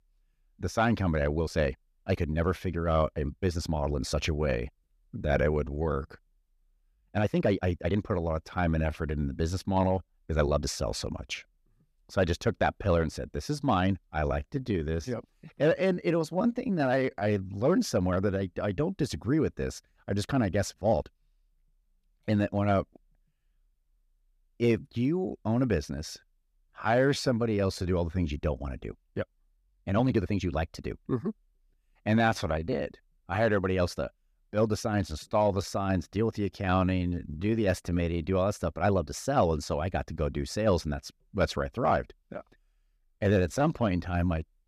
The sign company, I will say, I could never figure out a business model in such a way that it would work. And I think I, I, I didn't put a lot of time and effort into the business model because I love to sell so much. So I just took that pillar and said, this is mine. I like to do this. Yep. And, and it was one thing that I, I learned somewhere that I, I don't disagree with this. I just kind of, guess, evolved. And that, when I, if you own a business, hire somebody else to do all the things you don't want to do. Yep. And only do the things you like to do. Mm-hmm. And that's what I did. I hired everybody else to build the signs, install the signs, deal with the accounting, do the estimating, do all that stuff. But I love to sell, and so I got to go do sales, and that's that's where I thrived. Yeah. And then at some point in time, I